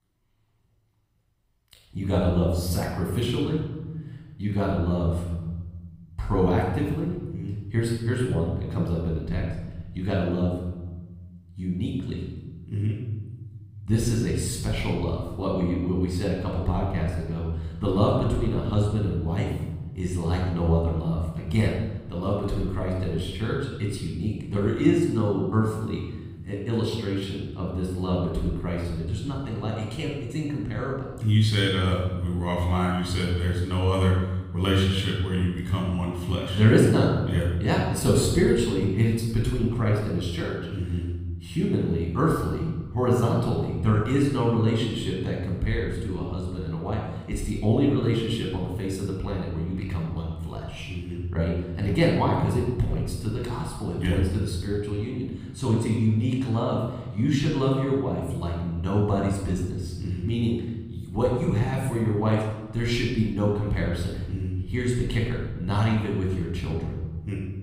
you got to love sacrificially you got to love proactively mm-hmm. here's here's one that comes up in the text you got to love uniquely Mm-hmm. This is a special love, what we what we said a couple podcasts ago. The love between a husband and wife is like no other love again, the love between Christ and his church it's unique. There is no earthly illustration of this love between Christ and it there's nothing like it can't it's incomparable. And you said uh we were offline, you said there's no other relationship where you become one flesh. there is none, yeah, yeah, so spiritually it's between Christ and his church mm-hmm. humanly, earthly horizontally there is no relationship that compares to a husband and a wife it's the only relationship on the face of the planet where you become one flesh mm-hmm. right and again why cuz it points to the gospel it yeah. points to the spiritual union so it's a unique love you should love your wife like nobody's business mm-hmm. meaning what you have for your wife there should be no comparison mm-hmm. here's the kicker not even with your children